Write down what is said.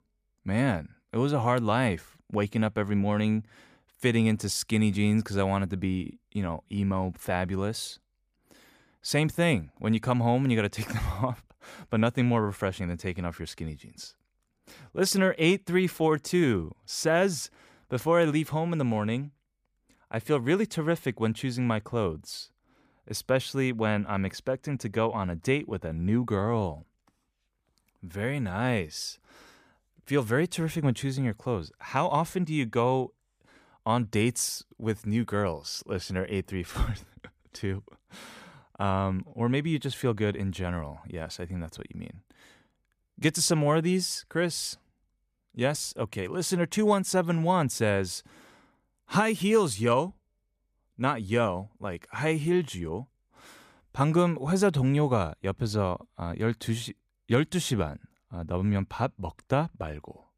Man, it was a hard life waking up every morning, fitting into skinny jeans because I wanted to be, you know, emo fabulous. Same thing when you come home and you got to take them off, but nothing more refreshing than taking off your skinny jeans. Listener 8342 says, before I leave home in the morning, I feel really terrific when choosing my clothes, especially when I'm expecting to go on a date with a new girl. Very nice. Feel very terrific when choosing your clothes. How often do you go on dates with new girls, listener 8342? Um, or maybe you just feel good in general. Yes, I think that's what you mean. Get to some more of these, Chris. Yes? Okay. Listener 2171 says, 하이 힐즈 요 Not yo Like 하이 힐즈 요 방금 회사 동료가 옆에서 12시 열두시 12시 반 넘으면 밥 먹다 말고